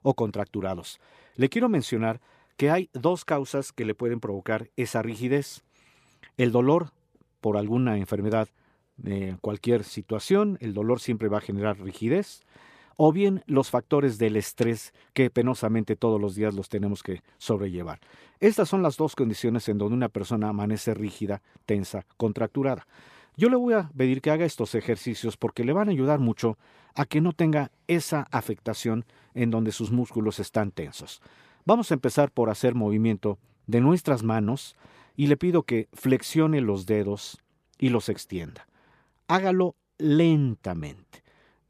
o contracturados. Le quiero mencionar que hay dos causas que le pueden provocar esa rigidez. El dolor por alguna enfermedad. En eh, cualquier situación, el dolor siempre va a generar rigidez o bien los factores del estrés que penosamente todos los días los tenemos que sobrellevar. Estas son las dos condiciones en donde una persona amanece rígida, tensa, contracturada. Yo le voy a pedir que haga estos ejercicios porque le van a ayudar mucho a que no tenga esa afectación en donde sus músculos están tensos. Vamos a empezar por hacer movimiento de nuestras manos y le pido que flexione los dedos y los extienda. Hágalo lentamente.